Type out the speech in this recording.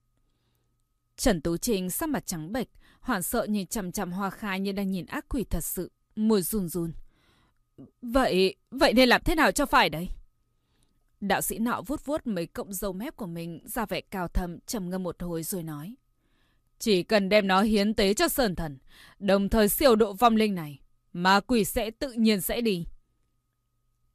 trần tú trình sắc mặt trắng bệch hoảng sợ nhìn chằm chằm hoa khai như đang nhìn ác quỷ thật sự mùi run run vậy vậy nên làm thế nào cho phải đấy đạo sĩ nọ vuốt vuốt mấy cọng dâu mép của mình ra vẻ cao thầm trầm ngâm một hồi rồi nói chỉ cần đem nó hiến tế cho sơn thần đồng thời siêu độ vong linh này mà quỷ sẽ tự nhiên sẽ đi